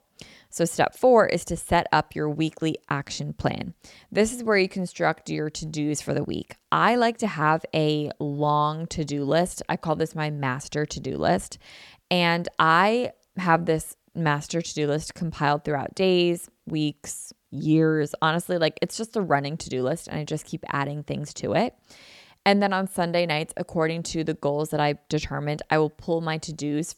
So, step four is to set up your weekly action plan. This is where you construct your to do's for the week. I like to have a long to do list. I call this my master to do list. And I have this master to do list compiled throughout days weeks years honestly like it's just a running to-do list and i just keep adding things to it and then on sunday nights according to the goals that i determined i will pull my to-dos